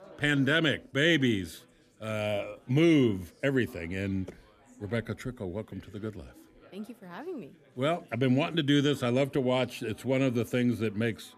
pandemic, babies, uh, move, everything. And Rebecca Trickle, welcome to The Good Life. Thank you for having me. Well, I've been wanting to do this. I love to watch. It's one of the things that makes